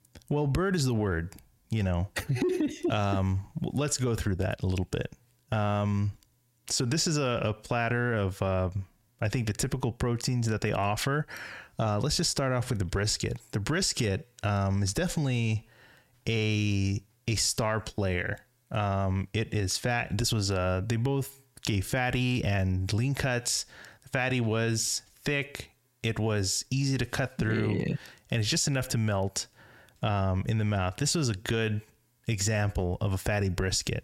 Well, bird is the word, you know. um, let's go through that a little bit. Um, so this is a, a platter of uh I think the typical proteins that they offer. Uh, let's just start off with the brisket. The brisket um is definitely a a star player. Um, it is fat. This was, uh, they both gave fatty and lean cuts. Fatty was thick. It was easy to cut through. Yeah. And it's just enough to melt, um, in the mouth. This was a good example of a fatty brisket.